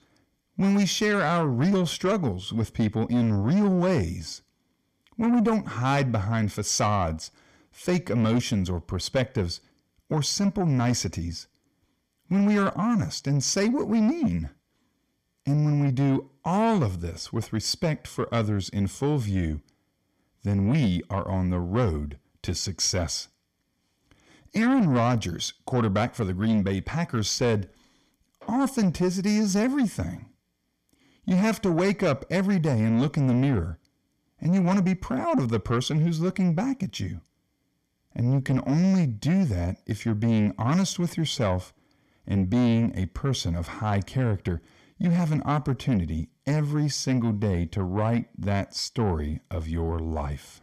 When we share our real struggles with people in real ways, when we don't hide behind facades, fake emotions or perspectives, or simple niceties, when we are honest and say what we mean, and when we do all of this with respect for others in full view, then we are on the road to success. Aaron Rodgers, quarterback for the Green Bay Packers, said Authenticity is everything. You have to wake up every day and look in the mirror, and you want to be proud of the person who's looking back at you. And you can only do that if you're being honest with yourself and being a person of high character. You have an opportunity every single day to write that story of your life.